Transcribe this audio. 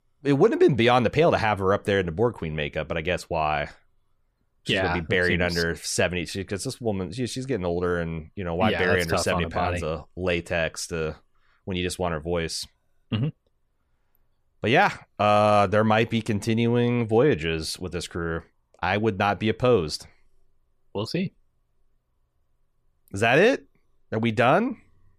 it wouldn't have been beyond the pale to have her up there in the Board Queen makeup, but I guess why she would yeah, be buried seems... under 70 because this woman, she, she's getting older. And, you know, why yeah, bury under 70 pounds body. of latex to, when you just want her voice? Mm-hmm. But yeah, uh, there might be continuing voyages with this crew. I would not be opposed. We'll see. Is that it? Are we done?